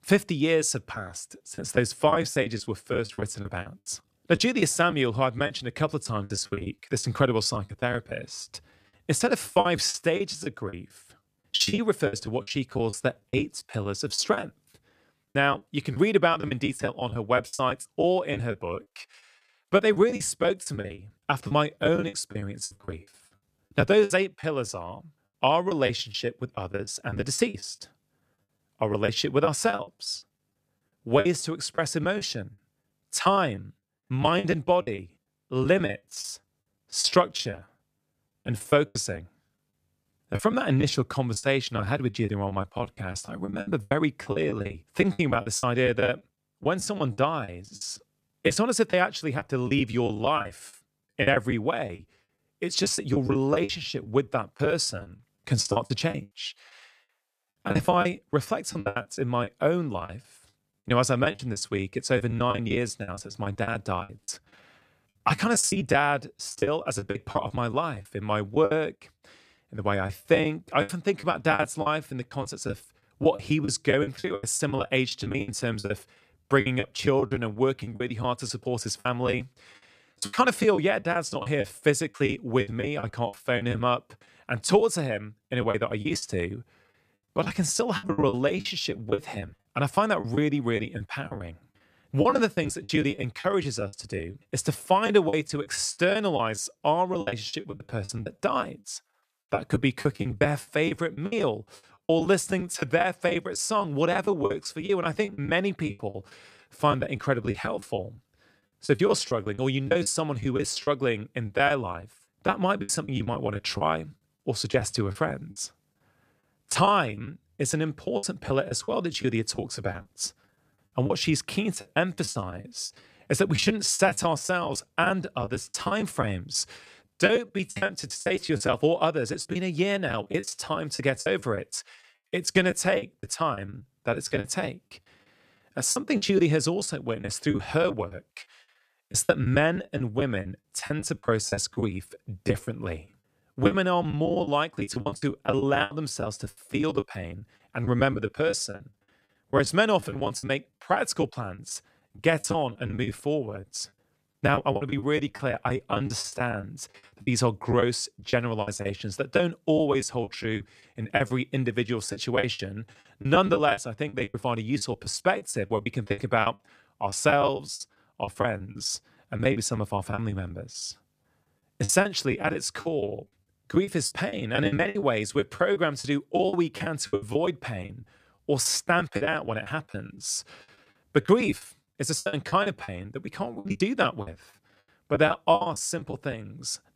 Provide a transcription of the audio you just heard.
50 years have passed since those five stages were first written about. Now, Julia Samuel, who I've mentioned a couple of times this week, this incredible psychotherapist, instead of five stages of grief, she refers to what she calls the eight pillars of strength. Now, you can read about them in detail on her website or in her book. But they really spoke to me after my own experience of grief. Now those eight pillars are our relationship with others and the deceased, our relationship with ourselves, ways to express emotion, time, mind and body, limits, structure and focusing. Now from that initial conversation I had with you on my podcast, I remember very clearly thinking about this idea that when someone dies it's not as if they actually have to leave your life in every way. It's just that your relationship with that person can start to change. And if I reflect on that in my own life, you know, as I mentioned this week, it's over nine years now since my dad died. I kind of see dad still as a big part of my life in my work, in the way I think. I often think about dad's life in the context of what he was going through at a similar age to me in terms of. Bringing up children and working really hard to support his family. So I kind of feel, yeah, dad's not here physically with me. I can't phone him up and talk to him in a way that I used to, but I can still have a relationship with him. And I find that really, really empowering. One of the things that Julie encourages us to do is to find a way to externalize our relationship with the person that died. That could be cooking their favorite meal. Or listening to their favorite song, whatever works for you. And I think many people find that incredibly helpful. So if you're struggling or you know someone who is struggling in their life, that might be something you might want to try or suggest to a friend. Time is an important pillar as well that Julia talks about. And what she's keen to emphasize is that we shouldn't set ourselves and others time frames. Don't be tempted to say to yourself or others, it's been a year now, it's time to get over it. It's going to take the time that it's going to take. And something Julie has also witnessed through her work is that men and women tend to process grief differently. Women are more likely to want to allow themselves to feel the pain and remember the person, whereas men often want to make practical plans, get on and move forward. Now, I want to be really clear. I understand that these are gross generalizations that don't always hold true in every individual situation. Nonetheless, I think they provide a useful perspective where we can think about ourselves, our friends, and maybe some of our family members. Essentially, at its core, grief is pain. And in many ways, we're programmed to do all we can to avoid pain or stamp it out when it happens. But grief, it's a certain kind of pain that we can't really do that with. But there are simple things